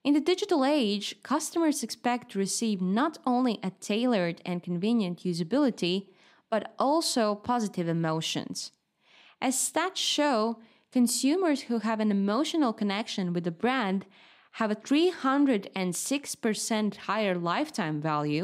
In the digital age, customers expect to receive not only a tailored and convenient usability, but also positive emotions. As stats show, consumers who have an emotional connection with the brand have a 306% higher lifetime